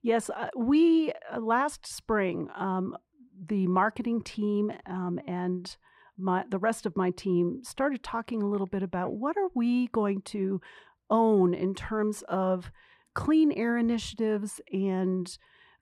Yes, uh, we uh, last spring um, the marketing team um, and my the rest of my team started talking a little bit about what are we going to own in terms of clean air initiatives and